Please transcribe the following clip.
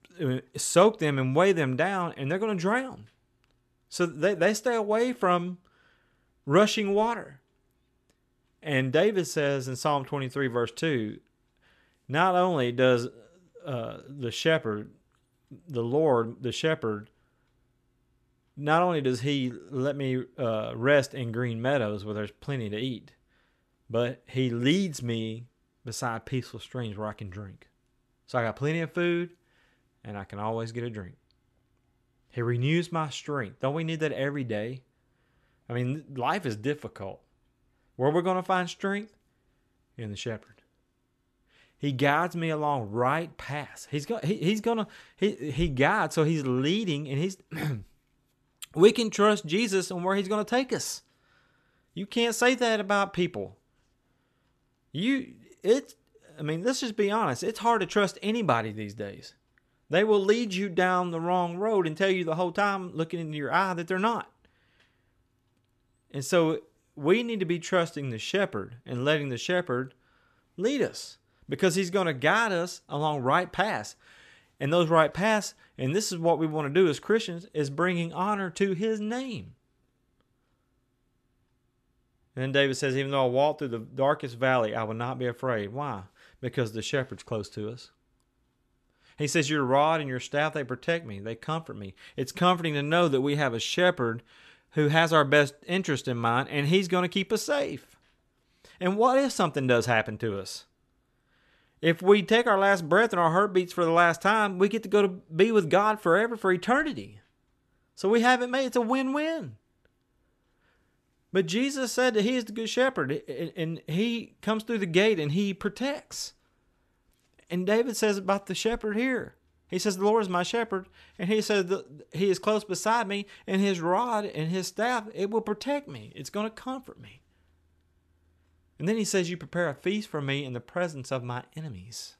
them, soak them and weigh them down, and they're going to drown. So they they stay away from Rushing water. And David says in Psalm 23, verse 2, not only does uh, the shepherd, the Lord, the shepherd, not only does he let me uh, rest in green meadows where there's plenty to eat, but he leads me beside peaceful streams where I can drink. So I got plenty of food and I can always get a drink. He renews my strength. Don't we need that every day? I mean, life is difficult. Where we're we going to find strength? In the shepherd. He guides me along right paths. He's going he, he's gonna he he guides, so he's leading and he's we can trust Jesus on where he's gonna take us. You can't say that about people. You it's I mean, let's just be honest. It's hard to trust anybody these days. They will lead you down the wrong road and tell you the whole time, looking into your eye, that they're not. And so we need to be trusting the shepherd and letting the shepherd lead us because he's going to guide us along right paths. And those right paths, and this is what we want to do as Christians, is bringing honor to his name. And then David says, Even though I walk through the darkest valley, I will not be afraid. Why? Because the shepherd's close to us. He says, Your rod and your staff, they protect me, they comfort me. It's comforting to know that we have a shepherd. Who has our best interest in mind, and he's going to keep us safe. And what if something does happen to us? If we take our last breath and our heartbeats for the last time, we get to go to be with God forever, for eternity. So we have it made, it's a win win. But Jesus said that he is the good shepherd, and he comes through the gate and he protects. And David says about the shepherd here he says the lord is my shepherd and he says he is close beside me and his rod and his staff it will protect me it's going to comfort me and then he says you prepare a feast for me in the presence of my enemies